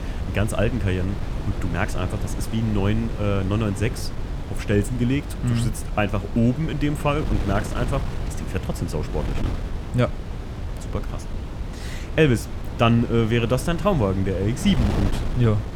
ganz alten Cayenne und du merkst einfach das ist wie ein 9, äh, 996 auf Stelzen gelegt und mhm. du sitzt einfach oben in dem Fall und merkst einfach das Ding fährt trotzdem sau sportlich ne ja super krass Elvis, dann äh, wäre das dein Traumwagen, der lx 7 Und ja.